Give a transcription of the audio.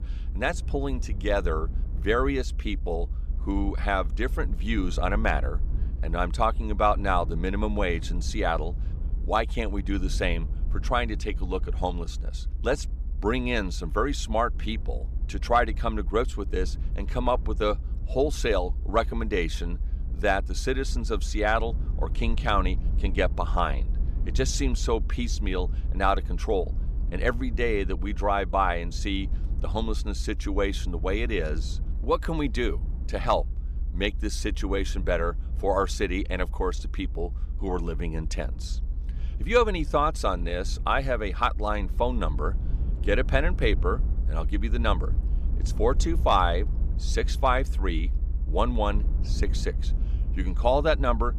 and that's pulling together various people who have different views on a matter. And I'm talking about now the minimum wage in Seattle. Why can't we do the same for trying to take a look at homelessness? Let's bring in some very smart people to try to come to grips with this and come up with a wholesale recommendation that the citizens of seattle or king county can get behind it just seems so piecemeal and out of control and every day that we drive by and see the homelessness situation the way it is what can we do to help make this situation better for our city and of course the people who are living in tents. if you have any thoughts on this i have a hotline phone number get a pen and paper and i'll give you the number it's four two five six five three. 1166. You can call that number